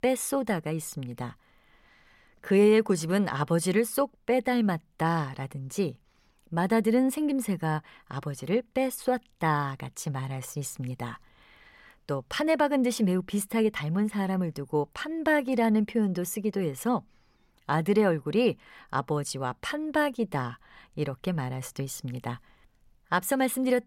있습니다. 그의 고집은 아버지를 쏙 빼닮았다라든지, 마다들은 생김새가 아버지를 뺏쐈다 같이 말할 수 있습니다. 또, 판에 박은 듯이 매우 비슷하게 닮은 사람을 두고 판박이라는 표현도 쓰기도 해서 아들의 얼굴이 아버지와 판박이다, 이렇게 말할 수도 있습니다. 앞서